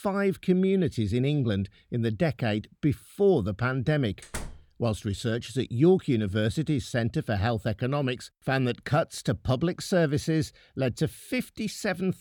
communities in England in the decade before the pandemic. Whilst researchers at York University's Centre for Health Economics found that cuts to public services led to